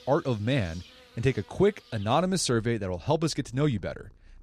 artofman and take a quick anonymous survey that'll help us get to know you better.